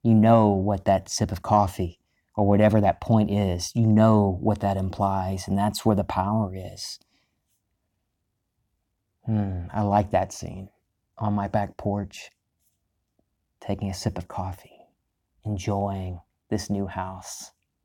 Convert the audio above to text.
You know what that sip of coffee, or whatever that point is, you know what that implies, and that's where the power is. Hmm, I like that scene on my back porch. Taking a sip of coffee, enjoying this new house,